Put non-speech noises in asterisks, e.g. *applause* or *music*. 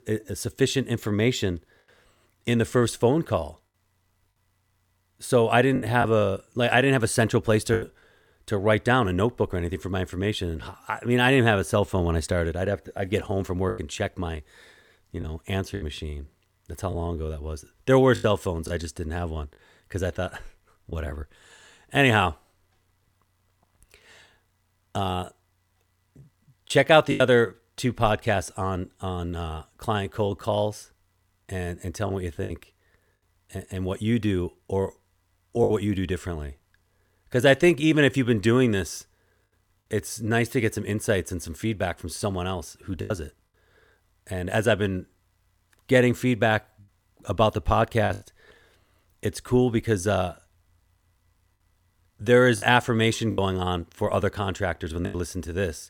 sufficient information in the first phone call, so I didn't have a like I didn't have a central place to, to write down a notebook or anything for my information. I, I mean, I didn't have a cell phone when I started. I'd have i get home from work and check my you know answering machine. That's how long ago that was. There were cell phones. I just didn't have one because I thought, *laughs* whatever. Anyhow, uh, check out the other two podcasts on on uh, client cold calls, and and tell me what you think and, and what you do or or what you do differently. Because I think even if you've been doing this, it's nice to get some insights and some feedback from someone else who does it. And as I've been getting feedback about the podcast it's cool because uh, there is affirmation going on for other contractors when they listen to this